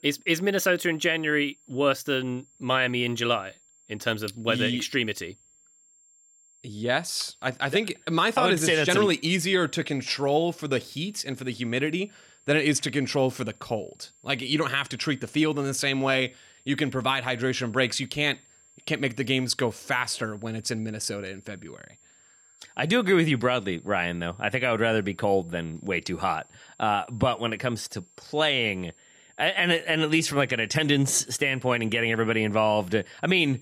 Is, is Minnesota in January worse than Miami in July in terms of weather Ye- extremity? Yes. I, I think my thought is it's generally a... easier to control for the heat and for the humidity than it is to control for the cold. Like you don't have to treat the field in the same way. You can provide hydration breaks. You can't. You can't make the games go faster when it's in minnesota in february i do agree with you broadly ryan though i think i would rather be cold than way too hot uh, but when it comes to playing and, and at least from like an attendance standpoint and getting everybody involved i mean